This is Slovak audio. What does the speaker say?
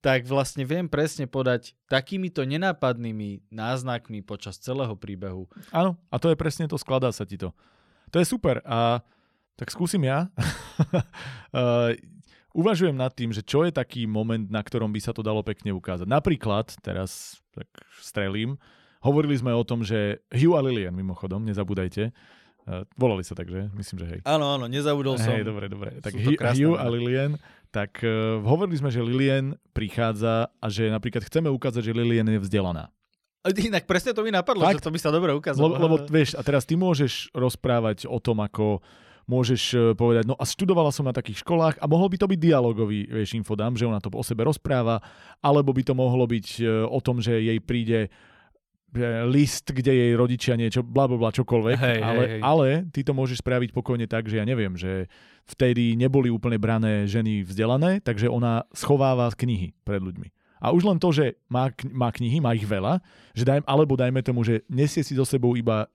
tak vlastne viem presne podať takýmito nenápadnými náznakmi počas celého príbehu. Áno, a to je presne to, skladá sa ti to. To je super. A tak skúsim ja. Uvažujem nad tým, že čo je taký moment, na ktorom by sa to dalo pekne ukázať. Napríklad, teraz tak strelím, hovorili sme o tom, že Hugh a Lillian, mimochodom, nezabúdajte, Uh, volali sa tak, že? Myslím, že hej. Áno, áno, nezaudol som. Hej, dobre, dobre. Tak krásne, Hugh a Lilien. tak uh, hovorili sme, že Lilien prichádza a že napríklad chceme ukázať, že Lilien je vzdelaná. A inak presne to mi napadlo, Fakt? že to by sa dobre ukázalo. Le- lebo vieš, a teraz ty môžeš rozprávať o tom, ako môžeš uh, povedať, no a študovala som na takých školách a mohol by to byť dialogový, vieš, infodám, že ona to o sebe rozpráva, alebo by to mohlo byť uh, o tom, že jej príde... List, kde jej rodičia bla, bla čokoľvek. Hey, ale, hey, hey. ale ty to môžeš spraviť pokojne tak, že ja neviem, že vtedy neboli úplne brané ženy vzdelané, takže ona schováva knihy pred ľuďmi. A už len to, že má knihy, má ich veľa, že daj alebo dajme tomu, že nesie si so sebou iba